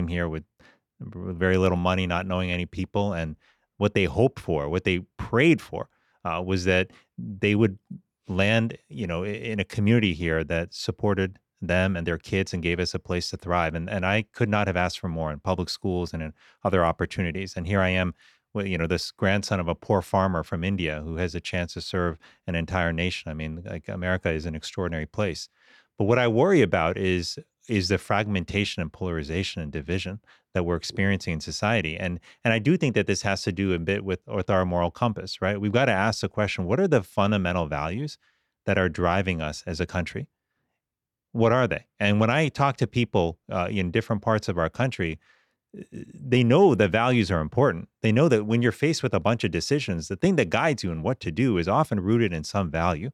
here with. Very little money, not knowing any people, and what they hoped for, what they prayed for, uh, was that they would land, you know, in a community here that supported them and their kids and gave us a place to thrive. And and I could not have asked for more in public schools and in other opportunities. And here I am, you know, this grandson of a poor farmer from India who has a chance to serve an entire nation. I mean, like America is an extraordinary place. But what I worry about is is the fragmentation and polarization and division that we're experiencing in society. and and i do think that this has to do a bit with, with our moral compass. right, we've got to ask the question, what are the fundamental values that are driving us as a country? what are they? and when i talk to people uh, in different parts of our country, they know that values are important. they know that when you're faced with a bunch of decisions, the thing that guides you in what to do is often rooted in some value,